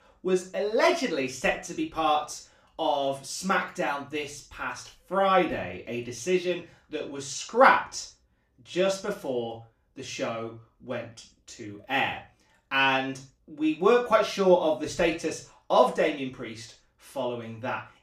was allegedly set to be part of SmackDown this past Friday, a decision that was scrapped just before the show went to air. And we weren't quite sure of the status of of Damian Priest following that.